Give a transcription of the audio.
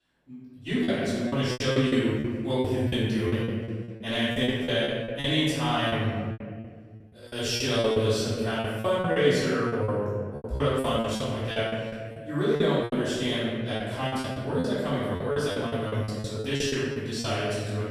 you guys. We want to show you what we've been doing. And I think that anytime a show does some kind of fundraiser or or put up funds or something like that you really don't understand that content like where is that coming from where is that money going to so this year we've decided to do a,